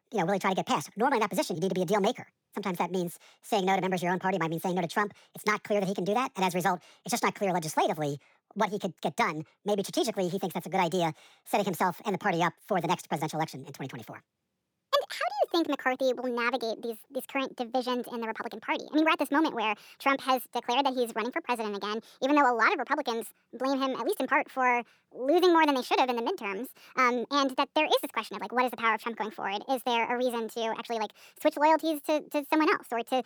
you know will he try to get passed normally in that position you need to be a deal maker sometimes that means saying no to members of your own party it might mean saying no to Trump it's not clear that he can do that and as a result it's just not clear legislatively what he could get done maybe strategically he thinks that's a good idea Setting himself and the party up for the next presidential election in 2024. And how do you think McCarthy will navigate these, these current divisions in the Republican Party? I mean, we're at this moment where Trump has declared that he's running for president again, even though a lot of Republicans blame him, at least in part, for losing more than they should have in the midterms um, and that there is this question of like what is the power of trump going forward is there a reason to actually like switch loyalties to to someone else or to